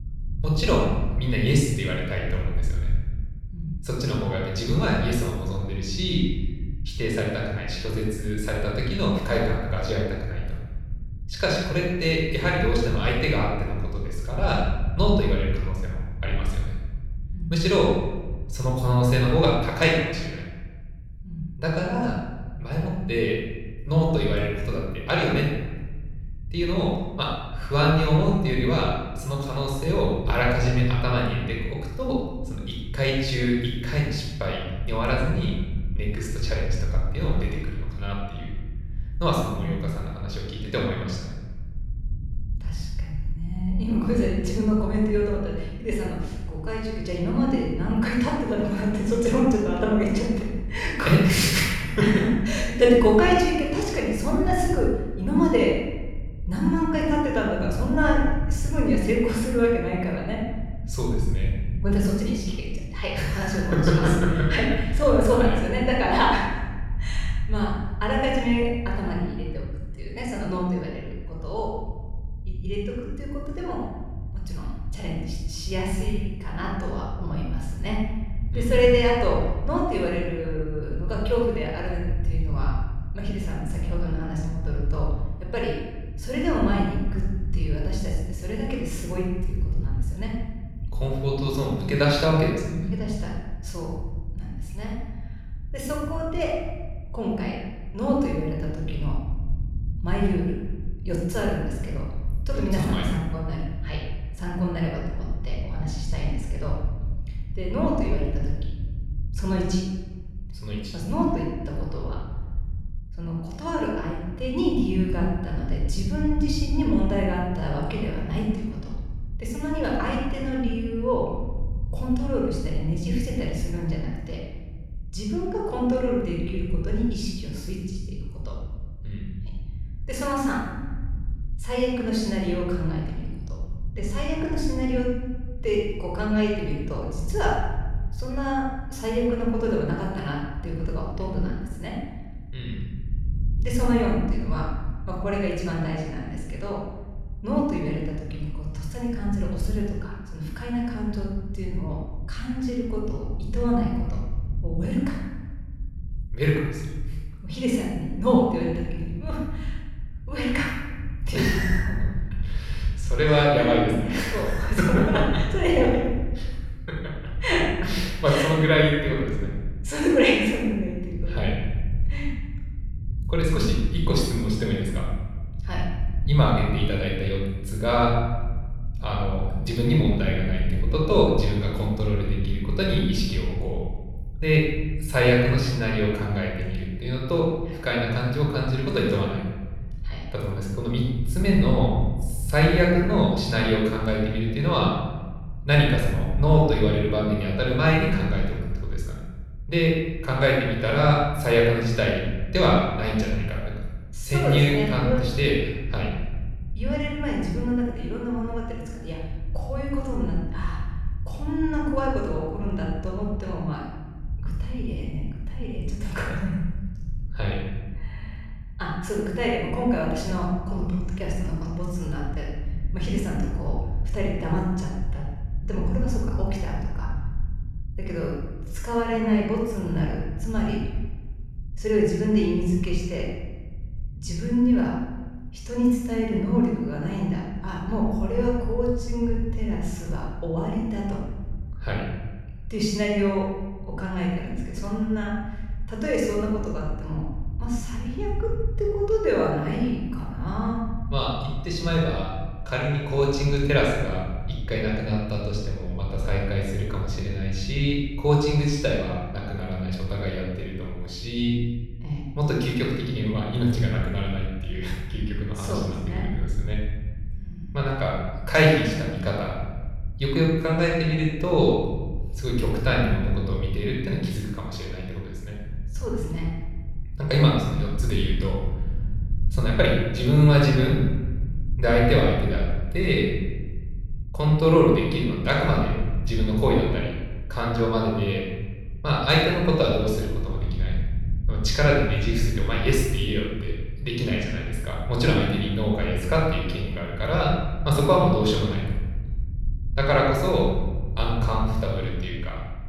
もちろんみんなイエスって言われたいと思うんですよね。そっちの方がやっぱり自分はイエスを望んでるし否定されたくないし拒絶された時の不快感とか味わいたくないと。しかしこれってやはりどうしても相手があってのことですからノーと言われる可能性もありますよね。むしろその可能性の方が高いかもしれない。だから前もってノー、NO、と言われることだってあるよねっていうのを、まあ、不安に思うっていうよりはその可能性をあらかじめ頭に入れておくとその1回中1回の失敗に終わらずにネクストチャレンジとかっていうのも出てくるのかなっていうのはその森岡さんの話を聞いてて思いましたね。確かにね今ごめんなさい自分のコメント言おうと思ったらヒデさんの「誤解中継」じゃあ今まで何回立ってたのかなってそっちの方にちょっと頭がいっちゃってこれねだって誤解中継確かにそんなすぐ今まで何万回立ってたんだからそんなすぐには成功するわけないからねそうですねごめんなさいそっちに意識がいっちゃってはい話を戻します はいそう,なそうなんですよね、はい、だからまああらかじめ頭に入れておくっていうねそのノーと言われることを入れとくっていうことでも、もちろんチャレンジし,しやすいかなとは思いますね。で、それであと、うん、ノーと言われるのが恐怖であるっていうのは、まあ、ヒさん、先ほどの話に戻ると、やっぱりそれでも前に行くっていう、私たちってそれだけですごいっていうことなんですよね。コンフォートゾーンを抜け出したわけですもんね。抜け出したそうなんですね。で、そこで今回ノーと言われた時のマイルール四つあるんですけど。ちょっと皆さんの参,考になの、はい、参考になればと思ってお話ししたいんですけどでノーと言われた時その 1, その1まずノーと言ったことはその断る相手に理由があったので自分自身に問題があったわけではないということでその2は相手の理由をコントロールしたりねじ伏せたりするんじゃなくて自分がコントロールできることに意識をスイッチしていくこと、うんはい、でその3最悪のシナリオを考ってこう考えてみると実はそんな最悪のことでもなかったなっていうことがほとんどなんですね。うん、でその4っていうのは、まあ、これが一番大事なんですけどノーと言われた時にこうとっさに感じる恐れとかその不快な感情っていうのを感じることを厭わないこともうウェルカムメルカムする。もうヒデさんにノーって言われた時にもうウェルカムっていうの それはやばいですね。ねそ,う それやばい。まあ、そのぐらいってことですね。そのぐらい、そのぐらいっていうこと。はい、これ、少し一個質問してもいいですか？はい、今挙げていただいた四つが、あの自分に問題がないっていうことと、自分がコントロールできることに意識を置こう。で、最悪のシナリオを考えてみるというのと、はい、不快な感情を感じることを厭わない。はい、だと思うんですけどこの3つ目の最悪のシナリオを考えてみるっていうのは何かそのノーと言われる場面に当たる前に考えておくってことですかね。で考えてみたら最悪の事態ではないんじゃないか,なんか先入観として、ね、はい言われる前に自分の中でいろんな物語を使っていやこういうことになってあこんな怖いことが起こるんだと思ってもまあ具体例ね具体例ちょっと浮かばない 、はいあそうう具体例もう今回私のこのポッドキャストのこの「ボツ」になってヒデ、まあ、さんとこう2人黙っちゃったでもこれはそうか起きたとかだけど使われない「ボツ」になるつまりそれを自分で意味付けして自分には人に伝える能力がないんだああもうこれはコーチングテラスは終わりだとはいっていうシナリオを考えてあるんですけどそんなたとえそんなことがあってもまあ最悪ってってことではなないかなまあ言ってしまえば仮にコーチングテラスが一回なくなったとしてもまた再開するかもしれないしコーチング自体はなくならないしお互いやっていると思うしもっと究極的にまあ命がなくならななくくらいいっっててう究極の話になってくるってこは、ねうん、まあなんか回避した見方よくよく考えてみるとすごい極端に物事を見ているっていうのに気付くかもしれないってことですねそうですね。なんか今のその4つで言うと、そのやっぱり自分は自分で相手は相手であって、コントロールできるのだくまで自分の行為だったり感情までで、まあ相手のことはどうすることもできない。力でねじ伏せて、お前イエスって言えよってできないじゃないですか。もちろん相手にノーかイエスかっていう権利があるから、まあ、そこはもうどうしようもないと。だからこそアンカンフタブルっていうか